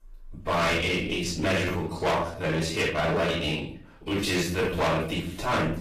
by a, a magical clock that is hit by lightning which is the plot of thief of time